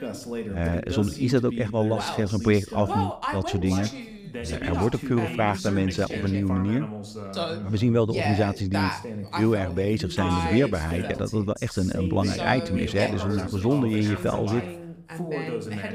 Uh, soms is dat ook echt wel lastig als een project af moet, dat soort dingen. Uh, er wordt ook veel gevraagd aan mensen op een nieuwe manier. Maar we zien wel de organisaties die heel erg bezig zijn met weerbaarheid, ja, dat dat wel echt een, een belangrijk item is. Hè? Dus hoe gezonder je in je vel zit.